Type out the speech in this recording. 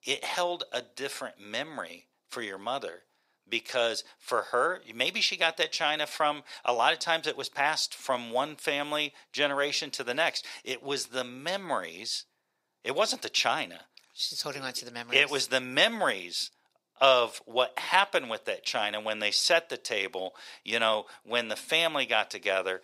It held a different memory for your mother because for her, maybe she got that china from a lot of times it was passed from one family generation to the next. It was the memories, it wasn't the china. She's holding on to the memories. It was the memories of what happened with that china when they set the table, you know, when the family got together,